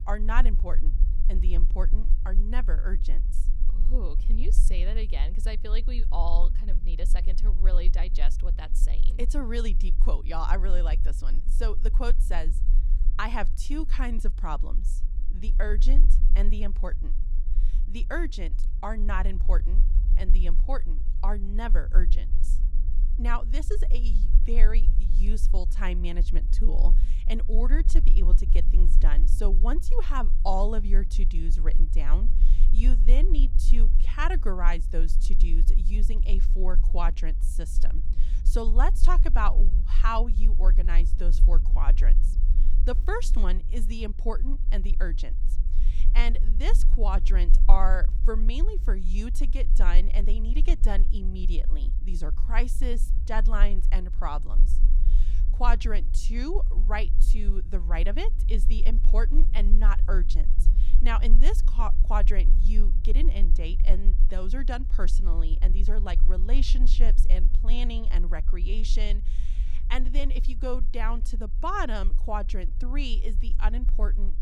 are not important, and the important are never urgent. Ooh, can you say that again? Because I feel like we all kind of need a second to really digest what that's saying. It's a really deep quote, y'all. I really like this one. So the quote says I have two kinds of problems, the urgent and the important. The urgent are not important, and the important are never urgent. Now this is a very useful time management tool in order to be able to get things done. So once you have all of your to-dos written down, you then need to categorize those to-dos using a four quadrant system. So let's talk about how you organize those four quadrants. The first one is the important and the urgent. And this quadrant are for mainly for you to get done and they need to get done immediately. These are crises deadlines and problems quadrant two right to the right of it is the important and not urgent now in this ca- quadrant you get an end date and those are done personally and these are like relationships and planning and recreation and then if you go down to the bottom quadrant three is the unimportant